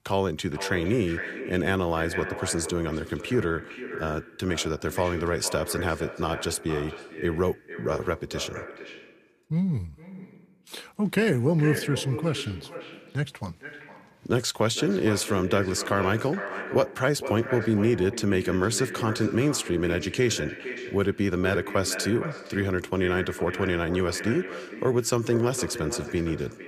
call into the trainee and analyze what the person is doing on their computer uh, to make sure that they're following the right steps and have it not just be a a rote uh, repetition. Mm. Okay, we'll move through some questions. Next one. Next question is from Douglas Carmichael. What price point will be needed to make immersive content mainstream in education? Would it be the Meta Quest 2, 329 to 429 USD, or would something less expensive be needed?